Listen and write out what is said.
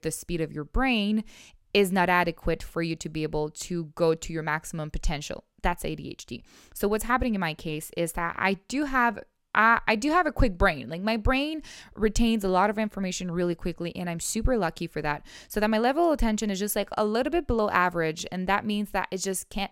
the speed of your brain is not adequate for you to be able to go to your maximum potential. That's ADHD. So what's happening in my case is that I do have I, I do have a quick brain like my brain retains a lot of information really quickly and i'm super lucky for that so that my level of attention is just like a little bit below average and that means that it just